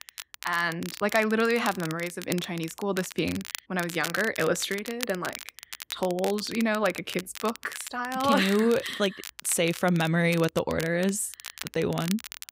And like, I literally have memories of in Chinese school, this being when I was younger, illustrated and like told, you know, like a kid's book style. Can you like say from memory what the order is that they won? Uh